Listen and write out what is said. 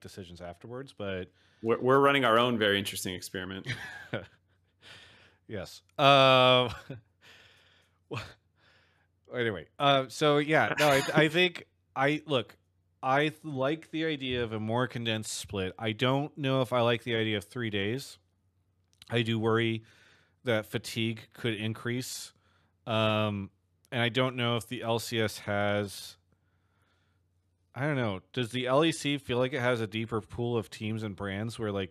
decisions afterwards, but... We're, we're running our own very interesting experiment. yes. Uh, anyway, uh, so, yeah. No, I, I think I... Look... I like the idea of a more condensed split. I don't know if I like the idea of three days. I do worry that fatigue could increase. Um, and I don't know if the LCS has I don't know. does the LEC feel like it has a deeper pool of teams and brands where